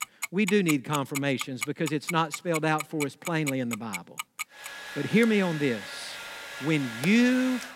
we do need confirmations because it's not spelled out for us plainly in the Bible. But hear me on this. When you